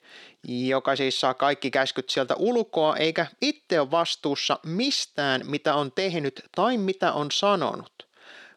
joka siis saa kaikki käskyt sieltä ulkoa eikä itse ole vastuussa mistään, mitä on tehnyt tai mitä on sanonut.